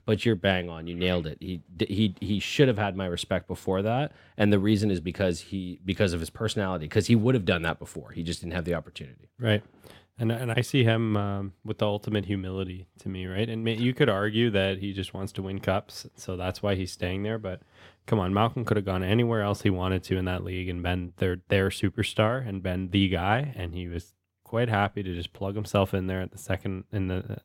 but you're bang on you nailed it he he he should have had my respect before that and the reason is because he because of his personality because he would have done that before he just didn't have the opportunity right and and I see him um, with the ultimate humility to me right and you could argue that he just wants to win cups so that's why he's staying there but. Come on, Malcolm could have gone anywhere else he wanted to in that league and been their their superstar and been the guy. And he was quite happy to just plug himself in there at the second in the